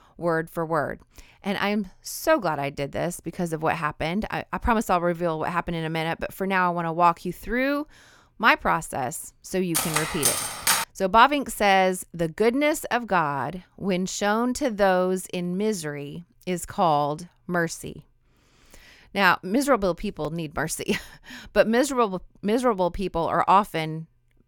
word for word. And I'm so glad I did this because of what happened. I, I promise I'll reveal what happened in a minute, but for now I want to walk you through my process so you can repeat it. So Bobink says, the goodness of God when shown to those in misery is called mercy. Now, miserable people need mercy, but miserable, miserable people are often